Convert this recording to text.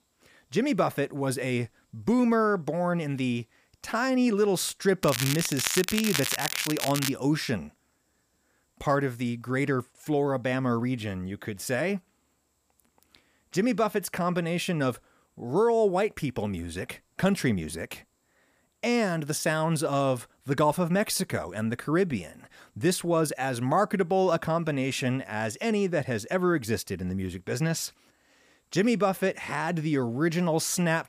Jimmy Buffett was a boomer born in the tiny little strip of Mississippi that's actually on the ocean. Part of the greater Florabama region, you could say. Jimmy Buffett's combination of rural white people music, country music, and the sounds of the Gulf of Mexico and the Caribbean. This was as marketable a combination as any that has ever existed in the music business. Jimmy Buffett had the original Snap